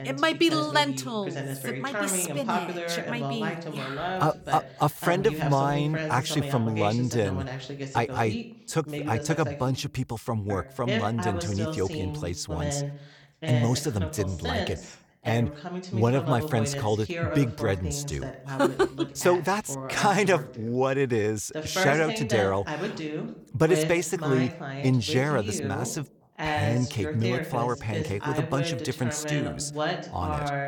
it might be lentils it might be spinach it might be yeah a, a a friend of mine actually from london i i took i took a bunch of people from work from london to an ethiopian place once and most of them didn't like it and one of my friends called it big bread and stew. so that's kind of what it is. Shout out to Daryl. But it's basically injera, this massive pancake, millet flour pancake with a bunch of different stews on it.